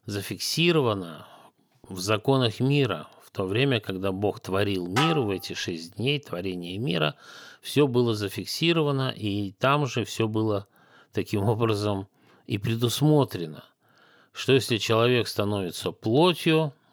зафиксирована в законах мира, в то время, когда Бог творил мир в эти шесть дней, творение мира, все было зафиксировано, и там же все было таким образом и предусмотрено. Что если человек становится плотью,